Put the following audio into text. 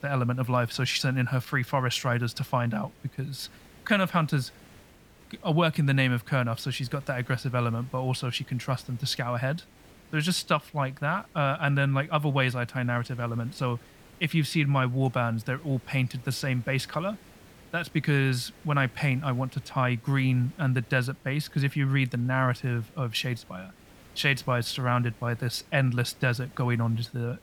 the element of life. So she sent in her free Forest Riders to find out because Kern of Hunters... A work in the name of Kernoff, so she's got that aggressive element, but also she can trust them to scout ahead. So it's just stuff like that. Uh, and then, like other ways I tie narrative elements. So, if you've seen my warbands, they're all painted the same base color. That's because when I paint, I want to tie green and the desert base. Because if you read the narrative of Shadespire, Shadespire is surrounded by this endless desert going on to the